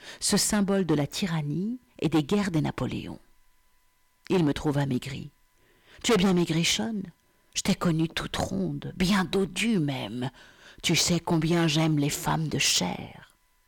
ce symbole de la tyrannie et des guerres des Napoléons. Il me trouva maigri. Tu es bien maigrichonne. Je t'ai connue toute ronde, bien dodue même. Tu sais combien j'aime les femmes de chair.